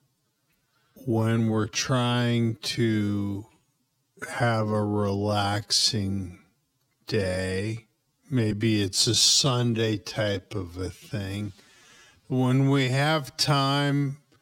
when we're trying to have a relaxing day maybe it's a Sunday type of a thing when we have time